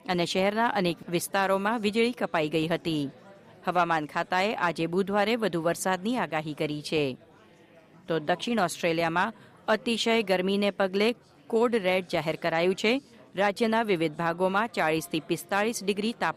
અને શહેરના અનેક વિસ્તારોમાં વીજળી કપાઈ ગઈ હતી હવામાન ખાતાએ આજે બુધવારે વધુ વરસાદની આગાહી કરી છે તો દક્ષિણ ઓસ્ટ્રેલિયામાં અતિશય ગરમીને પગલે કોડ રેડ જાહેર કરાયું છે રાજ્યના વિવિધ ભાગોમાં ચાળીસથી પિસ્તાળીસ ડિગ્રી